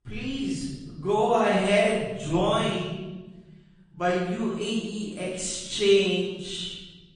Please go ahead, join by UAE exchange.